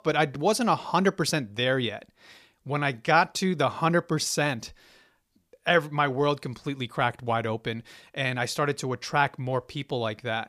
but I wasn't a hundred percent there yet. When I got to the hundred percent, my world completely cracked wide open and i started to attract more people like that